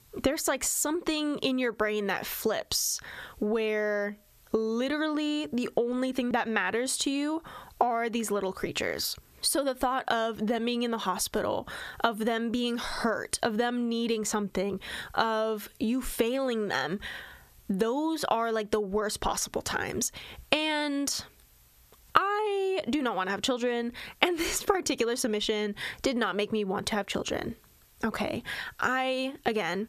there's like something in your brain that flips where Literally, the only thing that matters to you are these little creatures. So, the thought of them being in the hospital, of them being hurt, of them needing something, of you failing them, those are like the worst possible times. And I do not want to have children, and this particular submission did not make me want to have children. Okay, I, again,